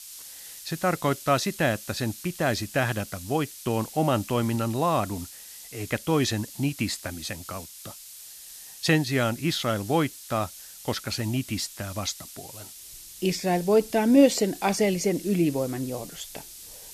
Se tarkoittaa sitä, että sen pitäisi tähdätä voittoon oman toiminnan laadun eikä toisen nitistämisen kautta. Sen sijaan Israel voittaa, koska se nitistää vastapuolen. Israel voittaa myös sen aseellisen ylivoiman johdosta.